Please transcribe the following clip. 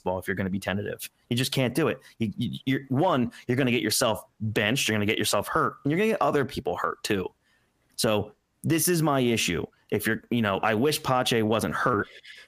if you're going to be tentative. You just can't do it. You, you, you're one, you're going to get yourself benched, you're going to get yourself hurt, and you're going to get other people hurt too. So, this is my issue. If you're, you know, I wish Pache wasn't hurt